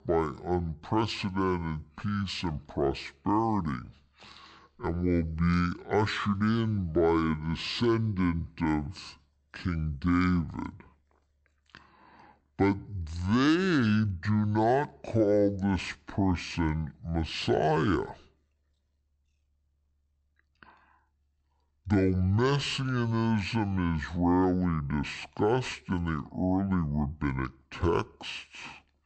by unprecedented peace and prosperity and will be ushered in by a descendant of King David. But they do not call this person Messiah. Though so messianism is rarely discussed in the early rabbinic texts,